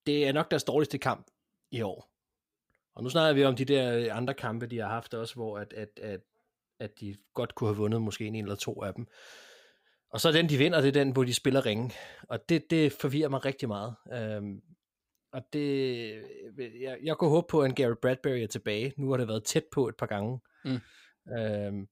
det er nok deres dårligste kamp i år. Og nu snakker vi om de der andre kampe, de har haft også, hvor at, at, at, at de godt kunne have vundet måske en eller to af dem. Og så er den, de vinder, det er den, hvor de spiller ring. Og det, det forvirrer mig rigtig meget. Øhm, og det... Jeg, jeg kunne håbe på, at en Gary Bradbury er tilbage. Nu har det været tæt på et par gange. Mm. Øhm,